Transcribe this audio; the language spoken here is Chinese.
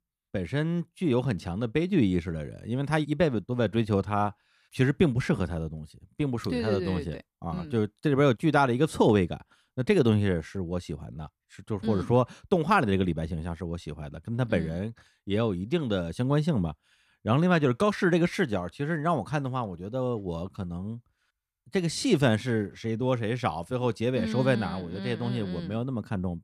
本身具有很强的悲剧意识的人，因为他一辈子都在追求他其实并不适合他的东西，并不属于他的东西对对对对啊，嗯、就是这里边有巨大的一个错位感。那这个东西是我喜欢的，是就是或者说动画里的这个李白形象是我喜欢的、嗯，跟他本人也有一定的相关性吧、嗯。然后另外就是高适这个视角，其实你让我看的话，我觉得我可能这个戏份是谁多谁少，最后结尾收在哪儿、嗯，我觉得这些东西我没有那么看重、嗯